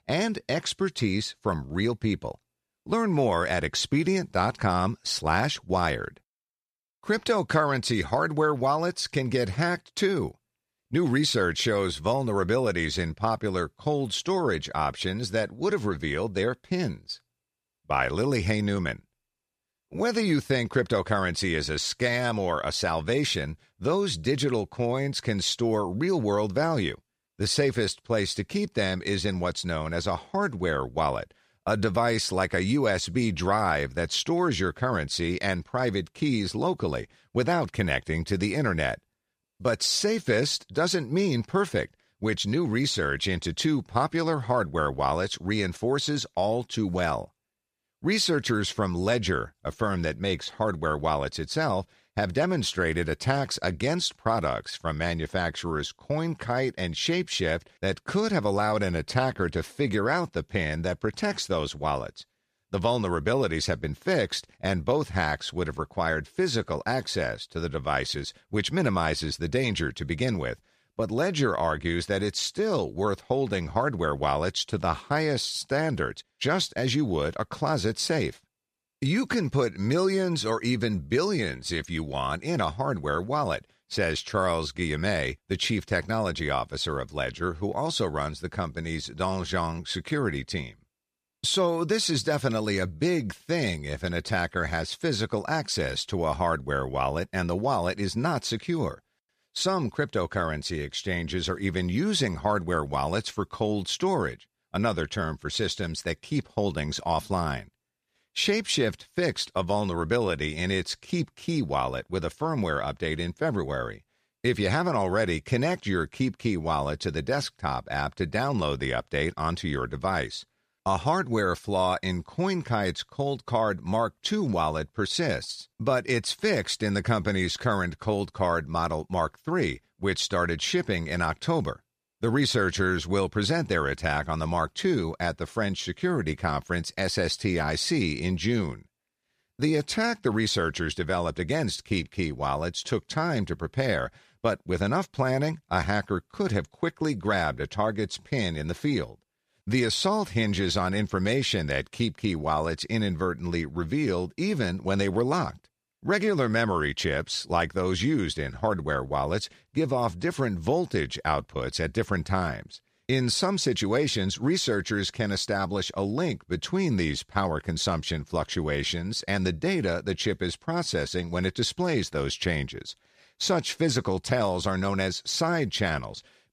and expertise from real people. Learn more at expedient.com/wired. Cryptocurrency hardware wallets can get hacked too new research shows vulnerabilities in popular cold storage options that would have revealed their pins by lily hay newman whether you think cryptocurrency is a scam or a salvation those digital coins can store real-world value the safest place to keep them is in what's known as a hardware wallet a device like a usb drive that stores your currency and private keys locally without connecting to the internet but safest doesn't mean perfect, which new research into two popular hardware wallets reinforces all too well. Researchers from Ledger, a firm that makes hardware wallets itself, have demonstrated attacks against products from manufacturers CoinKite and ShapeShift that could have allowed an attacker to figure out the PIN that protects those wallets. The vulnerabilities have been fixed, and both hacks would have required physical access to the devices, which minimizes the danger to begin with. But Ledger argues that it's still worth holding hardware wallets to the highest standards, just as you would a closet safe. You can put millions or even billions if you want in a hardware wallet, says Charles Guillaume, the chief technology officer of Ledger, who also runs the company's Donjang security team. So, this is definitely a big thing if an attacker has physical access to a hardware wallet and the wallet is not secure. Some cryptocurrency exchanges are even using hardware wallets for cold storage, another term for systems that keep holdings offline. Shapeshift fixed a vulnerability in its KeepKey wallet with a firmware update in February. If you haven't already, connect your KeepKey wallet to the desktop app to download the update onto your device. A hardware flaw in CoinKite's cold-card Mark II wallet persists, but it's fixed in the company's current cold-card model Mark III, which started shipping in October. The researchers will present their attack on the Mark II at the French security conference SSTIC in June. The attack the researchers developed against KeepKey wallets took time to prepare, but with enough planning, a hacker could have quickly grabbed a target's pin in the field. The assault hinges on information that keep key wallets inadvertently revealed even when they were locked. Regular memory chips, like those used in hardware wallets, give off different voltage outputs at different times. In some situations, researchers can establish a link between these power consumption fluctuations and the data the chip is processing when it displays those changes such physical tells are known as side channels